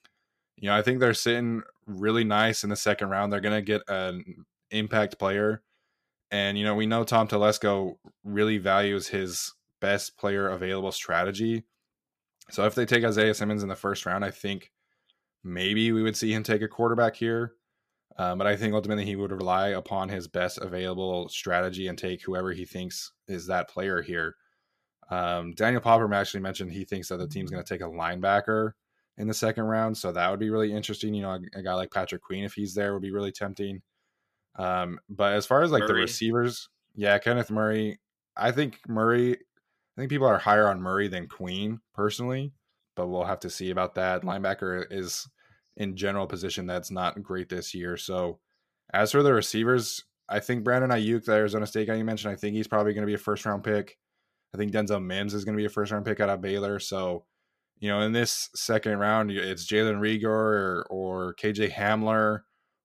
you know, I think they're sitting really nice in the second round. They're gonna get an impact player. And, you know, we know Tom Telesco really values his best player available strategy. So if they take Isaiah Simmons in the first round, I think maybe we would see him take a quarterback here. Um, but i think ultimately he would rely upon his best available strategy and take whoever he thinks is that player here um, daniel popper actually mentioned he thinks that the team's going to take a linebacker in the second round so that would be really interesting you know a guy like patrick queen if he's there would be really tempting um, but as far as like murray. the receivers yeah kenneth murray i think murray i think people are higher on murray than queen personally but we'll have to see about that linebacker is in general, position that's not great this year. So, as for the receivers, I think Brandon Ayuk, the Arizona State guy you mentioned, I think he's probably going to be a first round pick. I think Denzel Mims is going to be a first round pick out of Baylor. So, you know, in this second round, it's Jalen rigor or KJ Hamler